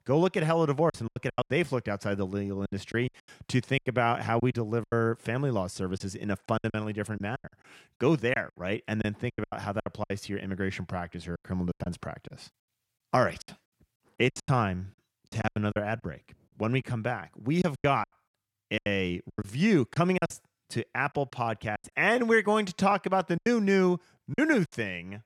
go look at Hello Divorce and look at how they've looked outside the legal industry to think about how we deliver family law services in a fundamentally different manner. Go there, right? And then think about how that applies to your immigration practice or your criminal defense practice. All right, it's time to have another ad break. When we come back, we have got a review coming us to Apple Podcast and we're going to talk about the new new new new thing